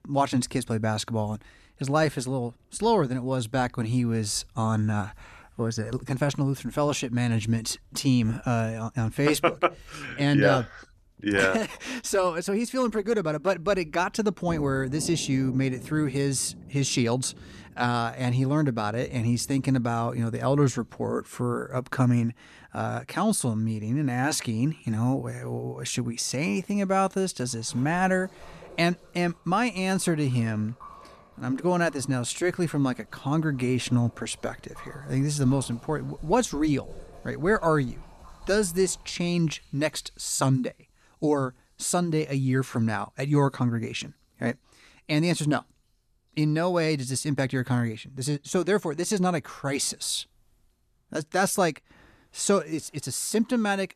watching his kids play basketball and his life is a little slower than it was back when he was on uh what was it confessional lutheran fellowship management team uh, on facebook and yeah. uh yeah. so so he's feeling pretty good about it, but but it got to the point where this issue made it through his his shields, uh, and he learned about it. And he's thinking about you know the elders' report for upcoming uh, council meeting and asking you know should we say anything about this? Does this matter? And and my answer to him, and I'm going at this now strictly from like a congregational perspective here. I think this is the most important. What's real? Right? Where are you? Does this change next Sunday? Or Sunday a year from now at your congregation, right? And the answer is no. In no way does this impact your congregation. This is so. Therefore, this is not a crisis. That's that's like so. It's it's a symptomatic